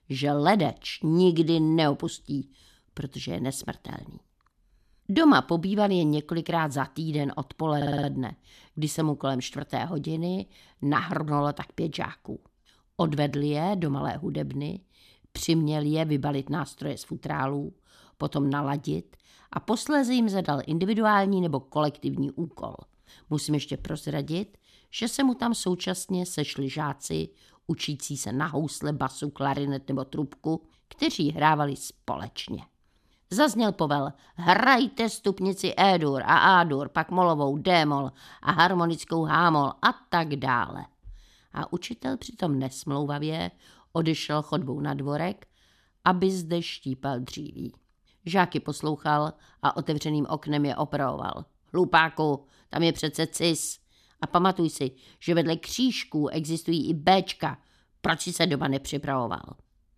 že ledeč nikdy neopustí, protože je nesmrtelný. Doma pobýval je několikrát za týden odpoledne, kdy se mu kolem čtvrté hodiny nahrnulo tak pět žáků. Odvedli je do malé hudebny přiměl je vybalit nástroje z futrálů, potom naladit a posléze jim zadal individuální nebo kolektivní úkol. Musím ještě prozradit, že se mu tam současně sešli žáci, učící se na housle, basu, klarinet nebo trubku, kteří hrávali společně. Zazněl povel, hrajte stupnici E-dur a A-dur, pak molovou d -mol a harmonickou h -mol a tak dále. A učitel přitom nesmlouvavě odešel chodbou na dvorek, aby zde štípal dříví. Žáky poslouchal a otevřeným oknem je opravoval. Hlupáku, tam je přece cis. A pamatuj si, že vedle křížků existují i béčka. Proč si se doba nepřipravoval?